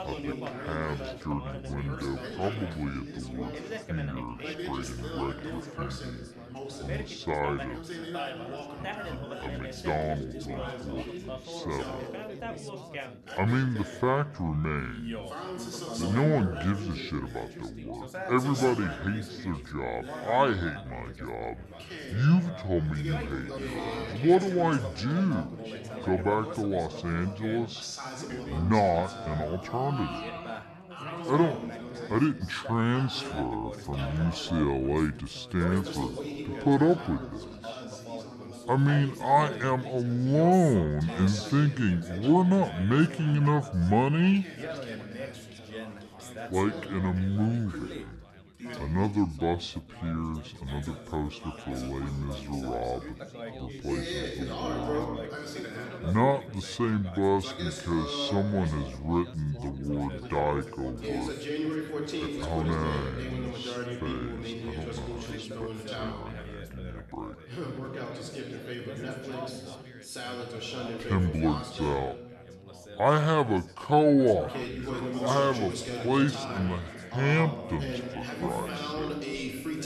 at the cab's dirty window probably at the word fear sprayed in red graffiti on the side of the, a mcdonald's on fourth and seventh. i mean the fact remains that no one gives a shit about their work everybody hates their job i hate my job you've told me you hate yours what do i do go back to los angeles not an alternative i don't i didn't transfer from ucla to stanford to put up with this. I mean, I am alone in thinking we're not making enough money. Like in a movie, another bus appears, another poster for Les Miserables replaces the word. Not the same bus because someone has written the word dyke over Eponine's face. I don't know how to say her name. Give me a break. Tim blurts out I have a co op here. I have a place in the Hamptons, for Christ's sakes.